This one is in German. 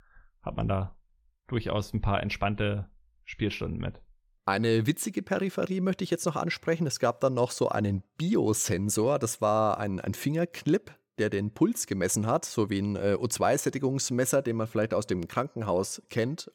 hat man da durchaus ein paar entspannte Spielstunden mit. Eine witzige Peripherie möchte ich jetzt noch ansprechen. Es gab dann noch so einen Biosensor, das war ein, ein Fingerclip, der den Puls gemessen hat, so wie ein äh, O2-Sättigungsmesser, den man vielleicht aus dem Krankenhaus kennt